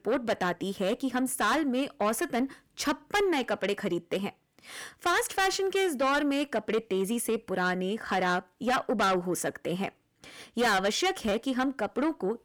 बताती है कि हम साल में औसतन छप्पन नए कपड़े खरीदते हैं फास्ट फैशन के इस दौर में कपड़े तेजी से पुराने खराब या उबाऊ हो सकते हैं यह आवश्यक है कि हम कपड़ों को